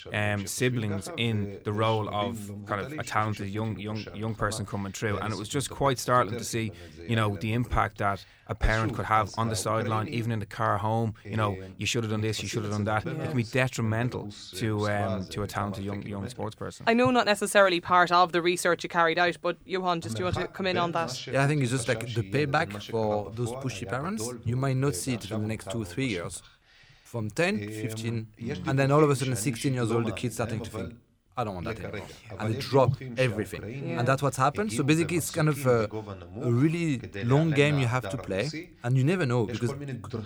um, siblings in the role of kind of a talented young young young person coming through, and it was just quite startling to see, you know, the impact that a parent could have on the sideline, even in the car home. You know, you should have done this, you should have done that. Yeah. It can be detrimental to um to a talented young young sports person. I know not necessarily part of the research you carried out, but Johan, just do you want to come in on that? Yeah, I think it's just like the payback for those pushy parents. You might not see it for the next two or three years from 10 to 15 mm. and then all of a sudden 16 years old the kids starting to think i don't want that anymore yes. and they drop everything yeah. and that's what's happened so basically it's kind of a, a really long game you have to play and you never know because